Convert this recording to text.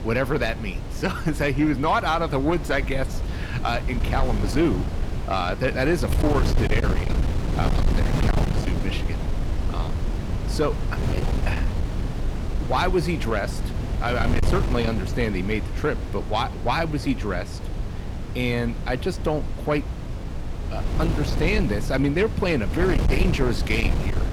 whatever that means So, so he was not out of the woods i guess uh, in kalamazoo uh, that, that is a forested area uh, up there in kalamazoo michigan um, so it why was he dressed i, I mean I certainly understand that he made the trip but why why was he dressed and i just don't quite uh, understand this I mean they're playing a very dangerous game here